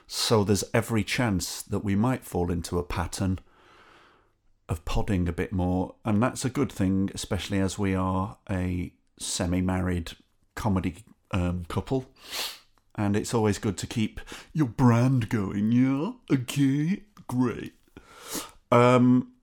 so there's every chance that we might fall into a pattern of podding a bit more. and that's a good thing, especially as we are a semi-married, Comedy um, couple, and it's always good to keep your brand going. Yeah, okay, great. Um,